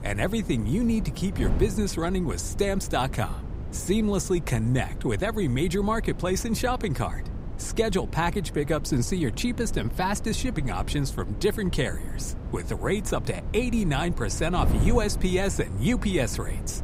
and everything you need to keep your business running with Stamps.com seamlessly connect with every major marketplace and shopping cart. Schedule package pickups and see your cheapest and fastest shipping options from different carriers with rates up to 89% off USPS and UPS rates.